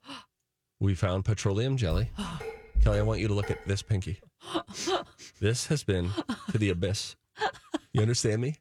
we found petroleum jelly kelly i want you to look at this pinky this has been to the abyss. You understand me?